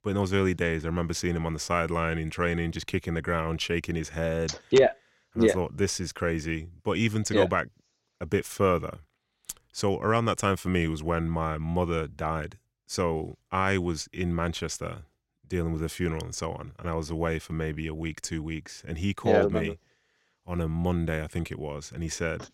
But in those early days, I remember seeing him on the sideline in training, just kicking the ground, shaking his head. Yeah, and I yeah. thought this is crazy. But even to yeah. go back a bit further, so around that time for me was when my mother died. So I was in Manchester dealing with a funeral and so on. And I was away for maybe a week, two weeks. And he called yeah, me on a Monday, I think it was. And he said,